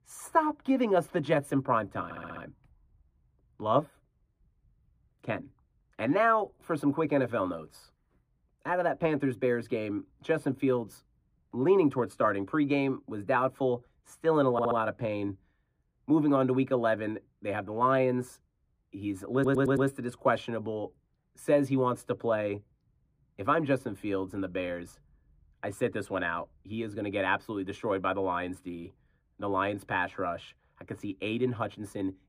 stop giving us the Jets in prime time. Love ken and now for some quick nfl notes out of that panthers bears game justin fields leaning towards starting pregame was doubtful still in a lot of pain moving on to week 11 they have the lions he's listed as questionable says he wants to play if i'm justin fields and the bears i sit this one out he is going to get absolutely destroyed by the lions d the lions pass rush i can see aiden hutchinson